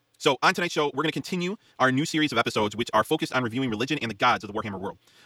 So on tonight's show, we're going to continue our new series of episodes which are focused on reviewing religion and the gods of the Warhammer world.